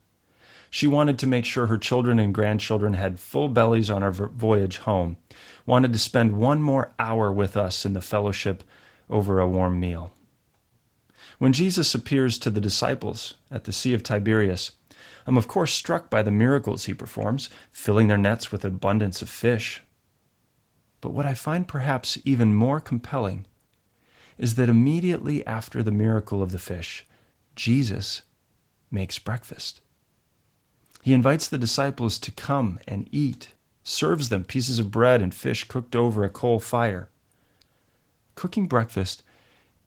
she wanted to make sure her children and grandchildren had full bellies on our voyage home wanted to spend one more hour with us in the fellowship over a warm meal. when jesus appears to the disciples at the sea of tiberias i'm of course struck by the miracles he performs filling their nets with abundance of fish but what i find perhaps even more compelling is that immediately after the miracle of the fish jesus makes breakfast. He invites the disciples to come and eat, serves them pieces of bread and fish cooked over a coal fire. Cooking breakfast